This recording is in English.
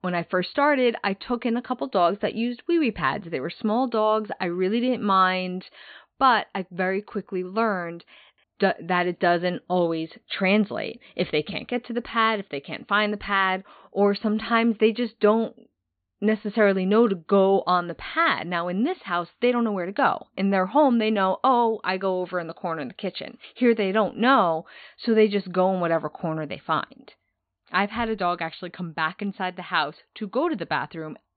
when i first started i took in a couple dogs that used weewee pads they were small dogs i really didn't mind but i very quickly learned that it doesn't always translate. If they can't get to the pad, if they can't find the pad, or sometimes they just don't necessarily know to go on the pad. Now in this house, they don't know where to go. In their home, they know, oh, I go over in the corner in the kitchen. Here they don't know, so they just go in whatever corner they find. I've had a dog actually come back inside the house to go to the bathroom